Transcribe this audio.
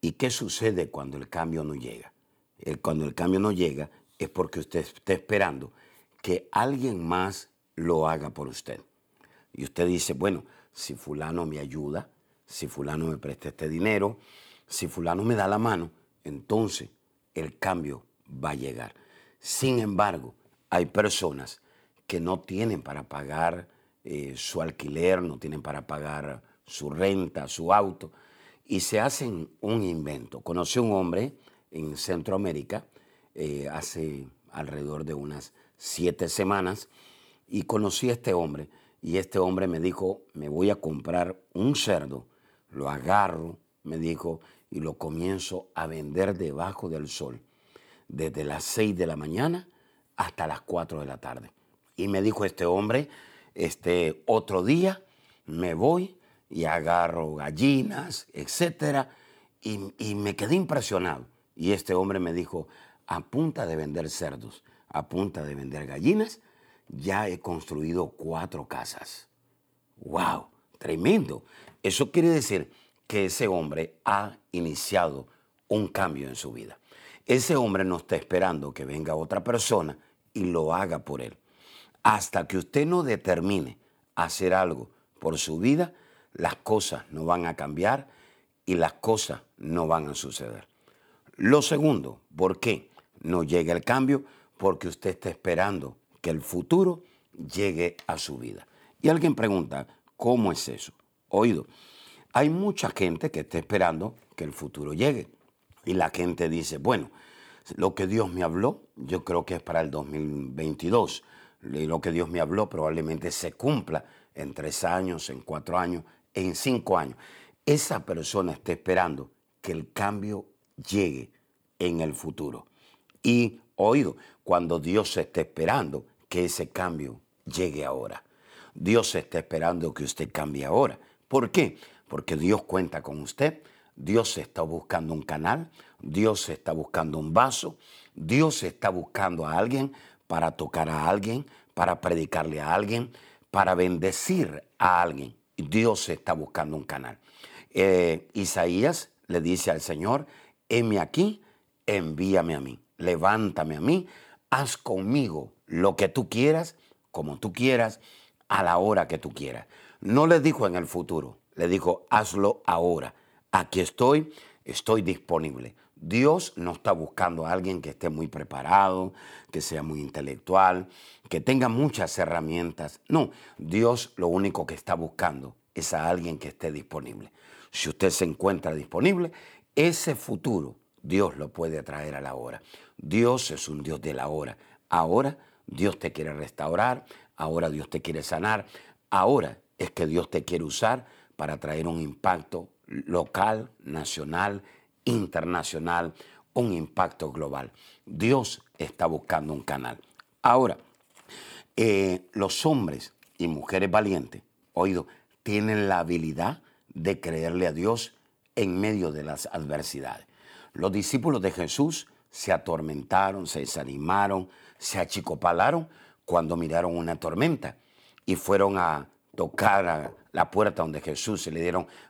¿Y qué sucede cuando el cambio no llega? Cuando el cambio no llega es porque usted está esperando que alguien más lo haga por usted. Y usted dice, bueno, si fulano me ayuda, si fulano me presta este dinero, si fulano me da la mano, entonces el cambio va a llegar. Sin embargo, hay personas que no tienen para pagar eh, su alquiler, no tienen para pagar su renta, su auto, y se hacen un invento. Conocí a un hombre en Centroamérica eh, hace alrededor de unas siete semanas, y conocí a este hombre. Y este hombre me dijo me voy a comprar un cerdo lo agarro me dijo y lo comienzo a vender debajo del sol desde las seis de la mañana hasta las cuatro de la tarde y me dijo este hombre este otro día me voy y agarro gallinas etc., y, y me quedé impresionado y este hombre me dijo a punta de vender cerdos a punta de vender gallinas ya he construido cuatro casas. ¡Wow! Tremendo. Eso quiere decir que ese hombre ha iniciado un cambio en su vida. Ese hombre no está esperando que venga otra persona y lo haga por él. Hasta que usted no determine hacer algo por su vida, las cosas no van a cambiar y las cosas no van a suceder. Lo segundo, ¿por qué no llega el cambio? Porque usted está esperando que el futuro llegue a su vida y alguien pregunta cómo es eso oído hay mucha gente que está esperando que el futuro llegue y la gente dice bueno lo que Dios me habló yo creo que es para el 2022 lo que Dios me habló probablemente se cumpla en tres años en cuatro años en cinco años esa persona está esperando que el cambio llegue en el futuro y Oído, cuando Dios está esperando que ese cambio llegue ahora. Dios está esperando que usted cambie ahora. ¿Por qué? Porque Dios cuenta con usted. Dios está buscando un canal. Dios está buscando un vaso. Dios está buscando a alguien para tocar a alguien, para predicarle a alguien, para bendecir a alguien. Dios está buscando un canal. Eh, Isaías le dice al Señor, heme aquí, envíame a mí. Levántame a mí, haz conmigo lo que tú quieras, como tú quieras, a la hora que tú quieras. No le dijo en el futuro, le dijo, hazlo ahora. Aquí estoy, estoy disponible. Dios no está buscando a alguien que esté muy preparado, que sea muy intelectual, que tenga muchas herramientas. No, Dios lo único que está buscando es a alguien que esté disponible. Si usted se encuentra disponible, ese futuro... Dios lo puede atraer a la hora. Dios es un Dios de la hora. Ahora Dios te quiere restaurar. Ahora Dios te quiere sanar. Ahora es que Dios te quiere usar para traer un impacto local, nacional, internacional, un impacto global. Dios está buscando un canal. Ahora, eh, los hombres y mujeres valientes, oído, tienen la habilidad de creerle a Dios en medio de las adversidades los discípulos de jesús se atormentaron se desanimaron se achicopalaron cuando miraron una tormenta y fueron a tocar la puerta donde jesús se le dieron